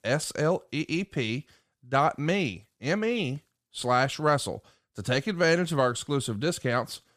s l e e p dot me m e slash wrestle to take advantage of our exclusive discounts